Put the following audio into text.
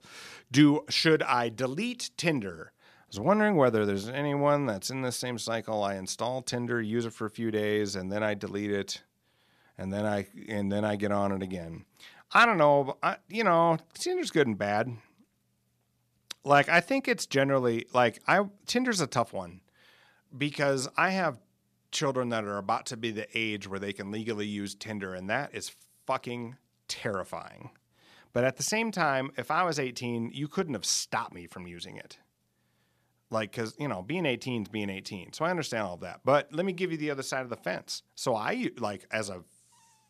Do should I delete Tinder? I was wondering whether there's anyone that's in the same cycle. I install Tinder, use it for a few days, and then I delete it. And then I and then I get on it again. I don't know. But I, you know, Tinder's good and bad. Like I think it's generally like I, Tinder's a tough one because I have children that are about to be the age where they can legally use Tinder, and that is fucking terrifying. But at the same time, if I was eighteen, you couldn't have stopped me from using it. Like because you know being eighteen is being eighteen, so I understand all of that. But let me give you the other side of the fence. So I like as a